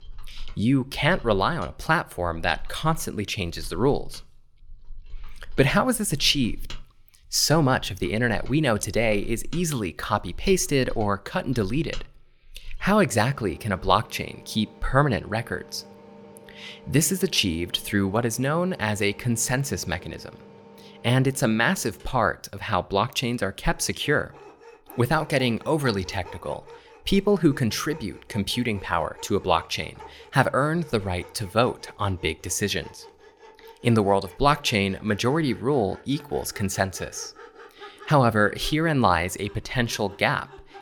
You can't rely on a platform that constantly changes the rules. But how is this achieved? So much of the internet we know today is easily copy pasted or cut and deleted. How exactly can a blockchain keep permanent records? This is achieved through what is known as a consensus mechanism. And it's a massive part of how blockchains are kept secure. Without getting overly technical, people who contribute computing power to a blockchain have earned the right to vote on big decisions. In the world of blockchain, majority rule equals consensus. However, herein lies a potential gap